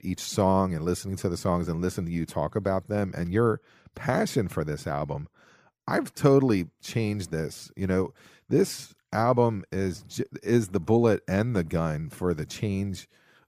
each song and listening to the songs and listening to you talk about them and your passion for this album I've totally changed this you know this album is is the bullet and the gun for the change